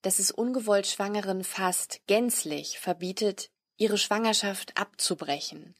das es ungewollt Schwangeren fast gänzlich verbietet, ihre Schwangerschaft abzubrechen.